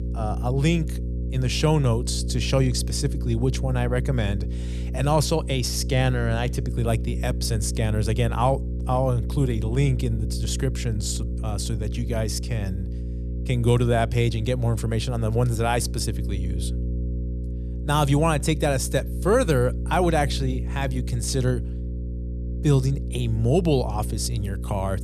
uh, a link in the show notes to show you specifically which one I recommend, and also a scanner. and I typically like the Epson scanners. Again, I'll I'll include a link in the description so, uh, so that you guys can can go to that page and get more information on the ones that I specifically use. Now, if you want to take that a step further, I would actually have you consider building a mobile office in your car